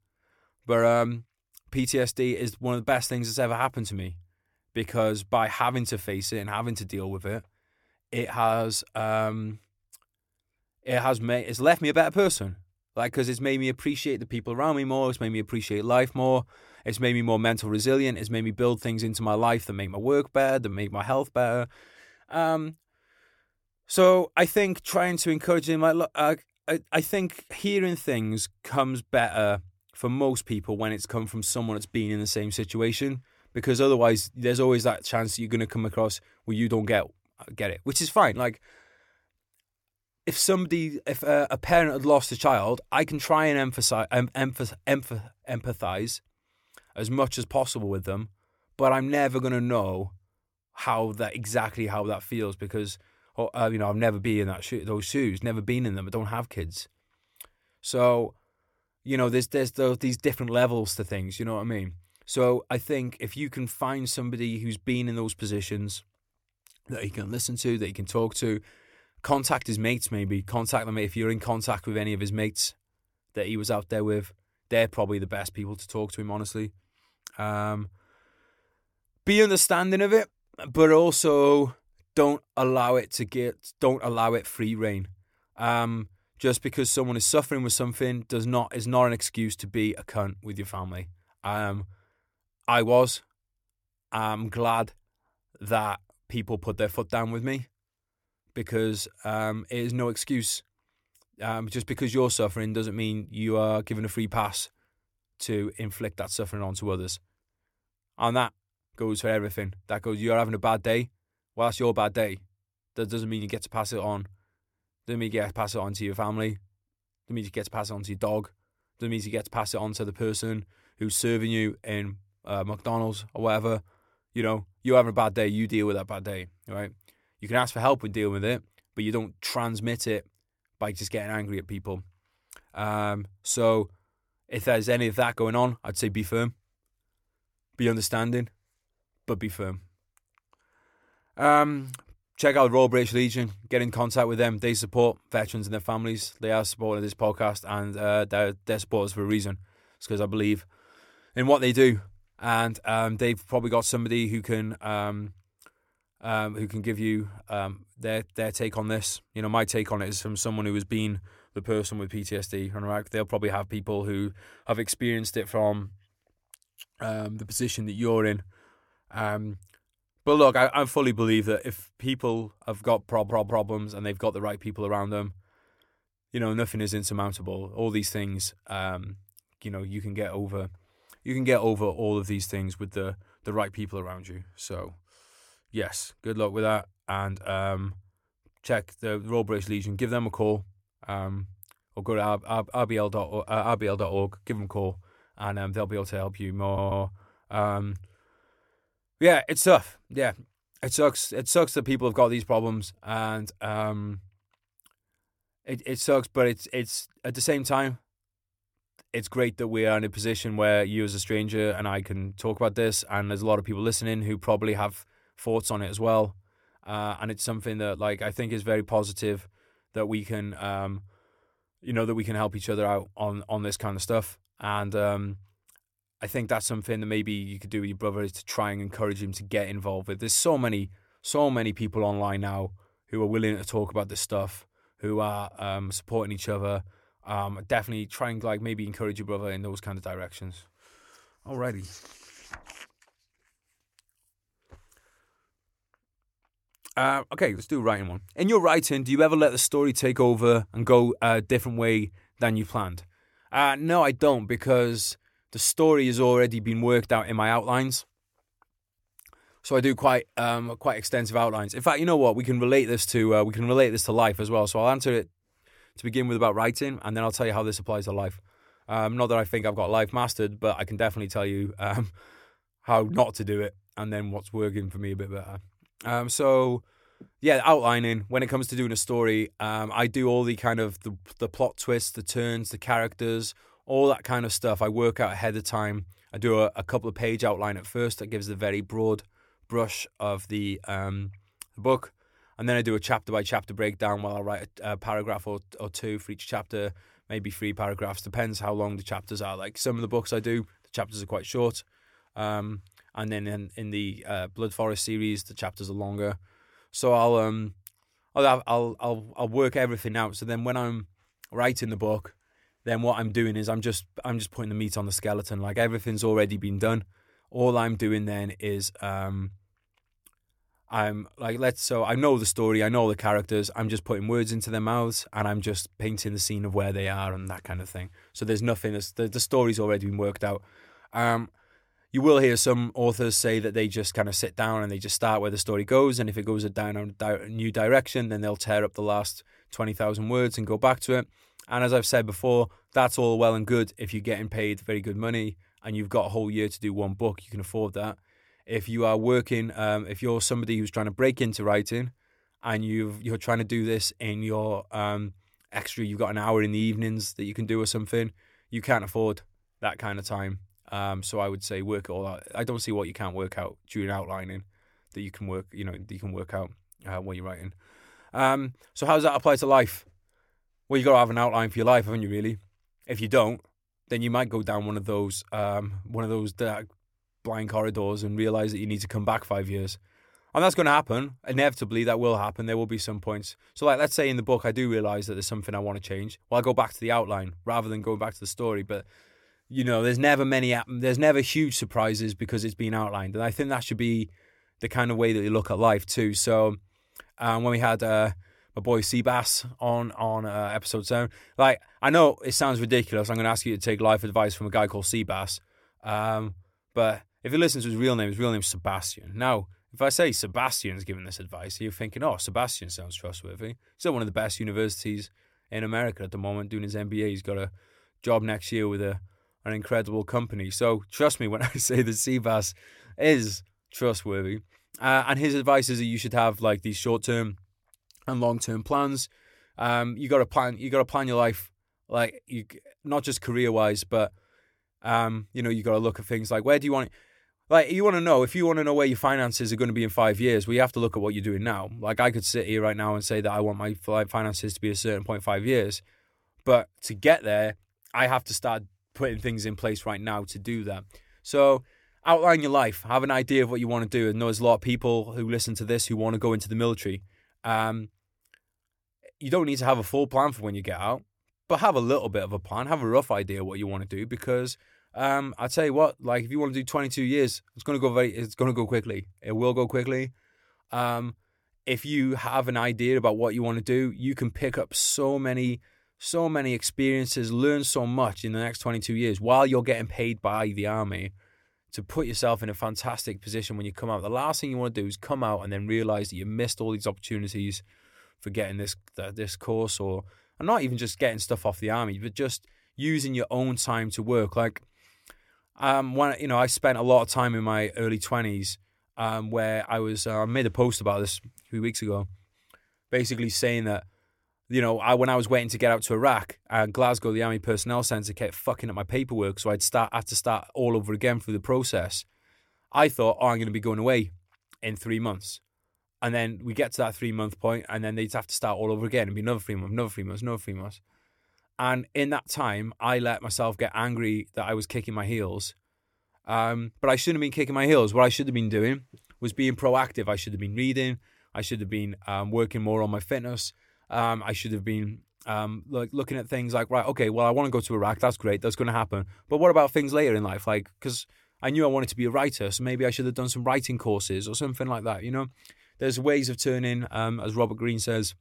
But, um PTSD is one of the best things that's ever happened to me, because by having to face it and having to deal with it, it has um, it has made it's left me a better person. Like because it's made me appreciate the people around me more. It's made me appreciate life more. It's made me more mental resilient. It's made me build things into my life that make my work better, that make my health better. Um, so i think trying to encourage my like, uh, I, I think hearing things comes better for most people when it's come from someone that's been in the same situation because otherwise there's always that chance that you're going to come across where you don't get get it which is fine like if somebody if a, a parent had lost a child i can try and emphasize, em, emphasize empath, empathize as much as possible with them but i'm never going to know how that exactly how that feels because or, uh, you know, I've never been in that shoe, those shoes. Never been in them. I don't have kids, so you know, there's there's those these different levels to things. You know what I mean? So I think if you can find somebody who's been in those positions that he can listen to, that he can talk to, contact his mates maybe. Contact them if you're in contact with any of his mates that he was out there with. They're probably the best people to talk to him. Honestly, um, be understanding of it, but also. Don't allow it to get. Don't allow it free reign. Um, just because someone is suffering with something does not is not an excuse to be a cunt with your family. Um, I was. I'm glad that people put their foot down with me, because um, it is no excuse. Um, just because you're suffering doesn't mean you are given a free pass to inflict that suffering onto others, and that goes for everything. That goes. You're having a bad day. Well, that's your bad day. That doesn't mean you get to pass it on. Doesn't mean you get to pass it on to your family. Doesn't mean you get to pass it on to your dog. Doesn't mean you get to pass it on to the person who's serving you in uh, McDonald's or whatever. You know, you're having a bad day, you deal with that bad day, all right? You can ask for help with dealing with it, but you don't transmit it by just getting angry at people. Um, so if there's any of that going on, I'd say be firm, be understanding, but be firm. Um, check out Royal British Legion. Get in contact with them. They support veterans and their families. They are supporting this podcast, and uh, they're they supporters for a reason. It's because I believe in what they do, and um, they've probably got somebody who can um, um, who can give you um, their their take on this. You know, my take on it is from someone who has been the person with PTSD. And Iraq they'll probably have people who have experienced it from um, the position that you're in. Um, but look, I, I fully believe that if people have got problems and they've got the right people around them, you know, nothing is insurmountable. All these things, um, you know, you can get over. You can get over all of these things with the, the right people around you. So yes, good luck with that. And um, check the Royal British Legion. Give them a call um, or go to rbl.org, rbl.org. Give them a call and um, they'll be able to help you more. Um, yeah, it's tough. Yeah it sucks it sucks that people have got these problems and um it it sucks but it's it's at the same time it's great that we are in a position where you as a stranger and I can talk about this and there's a lot of people listening who probably have thoughts on it as well uh and it's something that like I think is very positive that we can um you know that we can help each other out on on this kind of stuff and um i think that's something that maybe you could do with your brother is to try and encourage him to get involved with there's so many so many people online now who are willing to talk about this stuff who are um, supporting each other um, definitely try and like maybe encourage your brother in those kind of directions alrighty uh, okay let's do a writing one in your writing do you ever let the story take over and go a different way than you planned uh, no i don't because the story has already been worked out in my outlines, so I do quite um, quite extensive outlines. In fact, you know what? We can relate this to uh, we can relate this to life as well. So I'll answer it to begin with about writing, and then I'll tell you how this applies to life. Um, not that I think I've got life mastered, but I can definitely tell you um, how not to do it, and then what's working for me a bit better. Um, so, yeah, the outlining when it comes to doing a story, um, I do all the kind of the the plot twists, the turns, the characters. All that kind of stuff. I work out ahead of time. I do a, a couple of page outline at first. That gives a very broad brush of the, um, the book, and then I do a chapter by chapter breakdown. While I write a, a paragraph or or two for each chapter, maybe three paragraphs. Depends how long the chapters are. Like some of the books, I do the chapters are quite short, um, and then in, in the uh, Blood Forest series, the chapters are longer. So I'll, um, I'll, I'll I'll I'll work everything out. So then when I'm writing the book. Then what I'm doing is I'm just I'm just putting the meat on the skeleton. Like everything's already been done. All I'm doing then is um, I'm like let's. So I know the story. I know the characters. I'm just putting words into their mouths, and I'm just painting the scene of where they are and that kind of thing. So there's nothing. The the story's already been worked out. Um, You will hear some authors say that they just kind of sit down and they just start where the story goes, and if it goes a down a new direction, then they'll tear up the last twenty thousand words and go back to it. And as I've said before, that's all well and good if you're getting paid very good money and you've got a whole year to do one book, you can afford that. If you are working um, if you're somebody who's trying to break into writing and you've, you're trying to do this in your um, extra you've got an hour in the evenings that you can do or something, you can't afford that kind of time. Um, so I would say work all out I don't see what you can't work out during outlining that you can work you know that you can work out uh, when you're writing. Um, so how does that apply to life? Well, you gotta have an outline for your life, haven't you? Really. If you don't, then you might go down one of those, um, one of those dark blind corridors and realize that you need to come back five years. And that's going to happen inevitably. That will happen. There will be some points. So, like, let's say in the book, I do realize that there's something I want to change. Well, I will go back to the outline rather than going back to the story. But you know, there's never many, there's never huge surprises because it's been outlined. And I think that should be the kind of way that you look at life too. So, um, when we had. Uh, Boy, seabass on on uh, episode 7, Like, I know it sounds ridiculous. I'm going to ask you to take life advice from a guy called seabass. Um, but if you listen to his real name, his real name is Sebastian. Now, if I say Sebastian's giving this advice, you're thinking, "Oh, Sebastian sounds trustworthy." He's at one of the best universities in America at the moment, doing his MBA. He's got a job next year with a, an incredible company. So, trust me when I say that seabass is trustworthy. Uh, and his advice is that you should have like these short term. And long-term plans, um, you got to plan. You got to plan your life, like you—not just career-wise, but um, you know—you got to look at things like where do you want. It? Like you want to know if you want to know where your finances are going to be in five years, we well, have to look at what you're doing now. Like I could sit here right now and say that I want my finances to be a certain point in five years, but to get there, I have to start putting things in place right now to do that. So outline your life, have an idea of what you want to do. And there's a lot of people who listen to this who want to go into the military. Um, you don't need to have a full plan for when you get out, but have a little bit of a plan. Have a rough idea of what you want to do because um, I tell you what, like if you want to do twenty-two years, it's going to go very, it's going to go quickly. It will go quickly. Um, if you have an idea about what you want to do, you can pick up so many, so many experiences, learn so much in the next twenty-two years while you're getting paid by the army to put yourself in a fantastic position when you come out. The last thing you want to do is come out and then realize that you missed all these opportunities. For getting this this course or and not even just getting stuff off the army but just using your own time to work like um when you know I spent a lot of time in my early twenties um where I was I uh, made a post about this a few weeks ago, basically saying that you know I, when I was waiting to get out to Iraq and uh, Glasgow the Army personnel center kept fucking up my paperwork so I'd start have to start all over again through the process. I thought, oh, I'm gonna be going away in three months. And then we get to that three month point, and then they'd have to start all over again, and be another three month, another three months, another three months. And in that time, I let myself get angry that I was kicking my heels. Um, but I shouldn't have been kicking my heels. What I should have been doing was being proactive. I should have been reading. I should have been um, working more on my fitness. Um, I should have been um, like looking at things like right, okay, well, I want to go to Iraq. That's great. That's going to happen. But what about things later in life? Like, because I knew I wanted to be a writer, so maybe I should have done some writing courses or something like that. You know. There's ways of turning, um, as Robert Greene says,